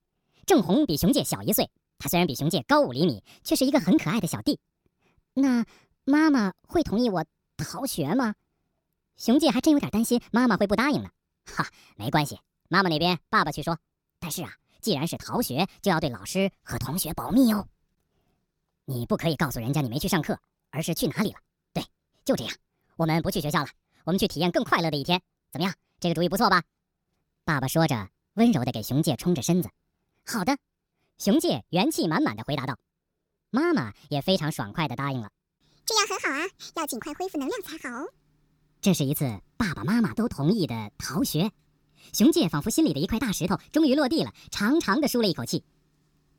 ，郑红比熊界小一岁，他虽然比熊界高五厘米，却是一个很可爱的小弟。那，妈妈会同意我逃学吗？熊介还真有点担心妈妈会不答应呢。哈，没关系，妈妈那边爸爸去说。但是啊，既然是逃学，就要对老师和同学保密哦。你不可以告诉人家你没去上课，而是去哪里了。对，就这样，我们不去学校了，我们去体验更快乐的一天。怎么样，这个主意不错吧？爸爸说着，温柔的给熊介冲着身子。好的，熊介元气满满的回答道。妈妈也非常爽快的答应了。这样很好啊，要尽快恢复能量才好哦。这是一次爸爸妈妈都同意的逃学。熊介仿佛心里的一块大石头终于落地了，长长的舒了一口气